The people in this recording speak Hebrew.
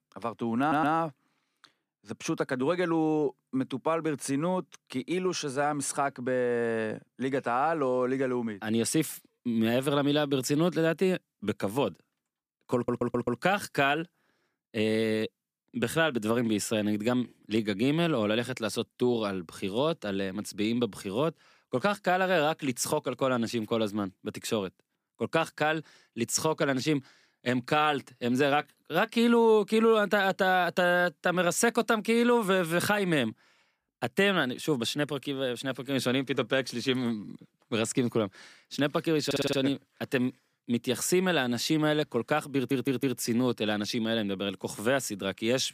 תאונה זה פשוט הכדורגל הוא מטופל ברצינות כאילו שזה היה משחק בליגת העל או ליגה לאומית. אני אוסיף מעבר למילה ברצינות לדעתי בכבוד. כל כך קל בכלל בדברים בישראל נגיד גם ליגה ג' או ללכת לעשות טור על בחירות על מצביעים בבחירות כל כך קל הרי רק לצחוק על כל האנשים כל הזמן בתקשורת כל כך קל לצחוק על אנשים. הם קאלט, הם זה רק, רק כאילו, כאילו אתה, אתה, אתה, אתה מרסק אותם כאילו ו, וחי מהם. אתם, שוב, בשני פרקים, שני פרקים ראשונים, פתאום פרק שלישי מרסקים את כולם. שני פרקים ראשונים, אתם מתייחסים אל האנשים האלה כל כך ברצינות, אל האנשים האלה, אני מדבר אל כוכבי הסדרה, כי יש,